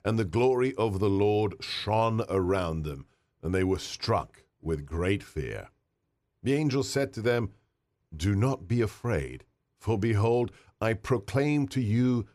and the glory of the lord shone around them and they were struck with great fear the angel said to them do not be afraid for behold I proclaim to you